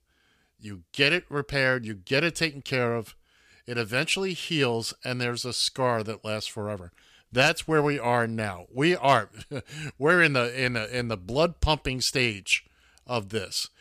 you get it repaired, you get it taken care of. It eventually heals, and there's a scar that lasts forever. That's where we are now. We are, we're in the in the in the blood pumping stage of this.